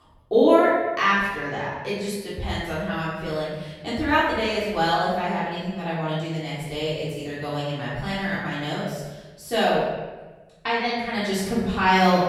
or after that it just depends on how i'm feeling and throughout the day as well if i have anything that i want to do the next day it's either going in my planner or my notes so i then kind of just compile